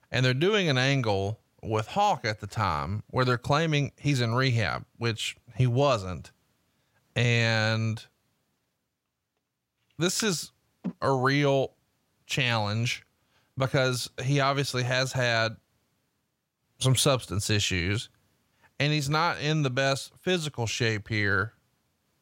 and they're doing an angle with hawk at the time where they're claiming he's in rehab which he wasn't and this is a real challenge because he obviously has had some substance issues, and he's not in the best physical shape here.